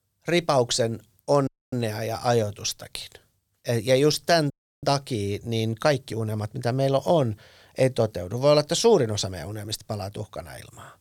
ripauksen onnea ja ajoitustakin. Ja just tämän takia, niin kaikki unelmat, mitä meillä on, ei toteudu. Voi olla, että suurin osa meidän unelmista palaa tuhkana ilmaan.